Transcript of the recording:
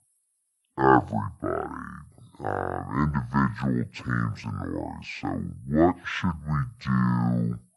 everybody um individual teams and orgs. so what should we do